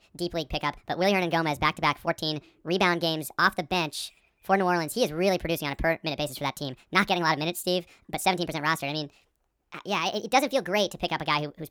deep league pickup. But Willie Hernan Gomez back-to-back 14 rebound games off the bench for New Orleans. He is really producing on a per-minute basis for that team. Not getting a lot of minutes, Steve. But 17% rostered. I mean, yeah, it, it doesn't feel great to pick up a guy who who's